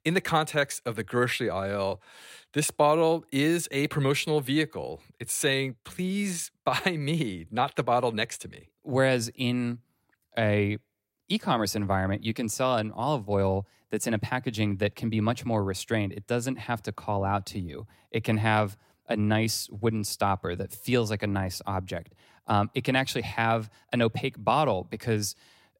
In the context of the grocery aisle, this bottle is a promotional vehicle. It's saying, please buy me, not the bottle next to me. Whereas in a E commerce environment, you can sell an olive oil that's in a packaging that can be much more restrained. It doesn't have to call out to you. It can have a nice wooden stopper that feels like a nice object. Um, it can actually have an opaque bottle because